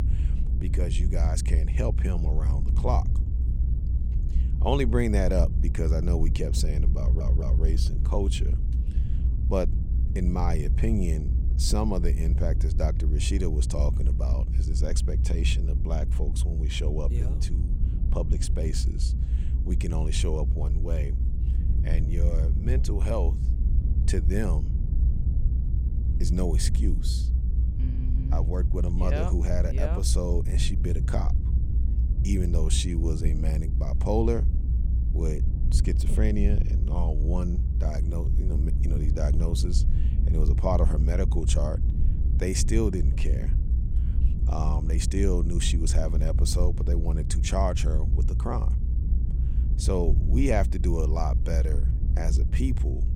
Because you guys can't help him around the clock. I only bring that up because I know we kept saying about race and culture. But in my opinion, some of the impact, as Dr. Rashida was talking about, is this expectation of black folks when we show up yeah. into public spaces, we can only show up one way. And your mental health to them is no excuse. Mm-hmm. I have worked with a mother yep. who had an yep. episode and she bit a cop, even though she was a manic bipolar with schizophrenia and all one diagnosis, you know, you know, these diagnoses, And it was a part of her medical chart. They still didn't care. Um, they still knew she was having an episode, but they wanted to charge her with the crime. So we have to do a lot better as a people